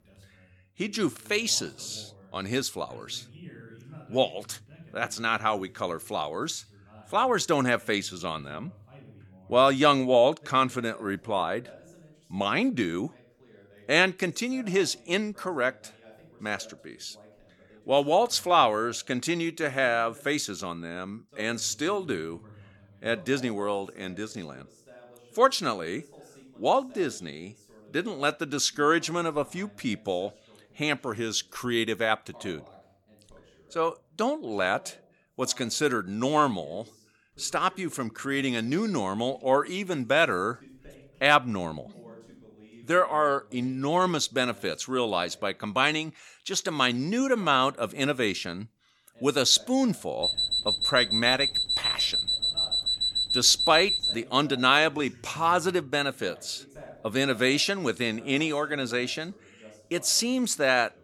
He drew faces on his flowers. Walt, that's not how we color flowers. Flowers don't have faces on them. While well, young Walt confidently replied, mine do, and continued his incorrect masterpiece. While well, Walt's flowers continued to have faces on them and still do at Disney World and Disneyland. Fortunately, Walt Disney didn't let the discouragement of a few people hamper his creative aptitude. So don't let what's considered normal stop you from creating a new normal or even better, abnormal. There are enormous benefits realized by combining just a minute amount of innovation with a spoonful of pragmatic passion. Despite the undeniably positive benefits of innovation within any organization, it seems that